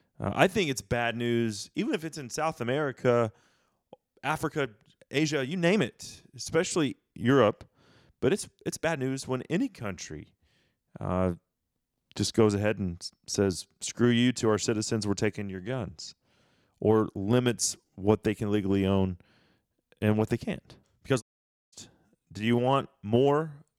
Uh, I think it's bad news, even if it's in South America, Africa, Asia, you name it. Especially Europe, but it's it's bad news when any country uh, just goes ahead and says, "Screw you to our citizens. We're taking your guns," or limits what they can legally own and what they can't. Because honest, do you want more